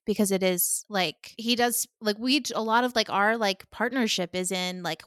because it is like he does like we a lot of like our like partnership is in like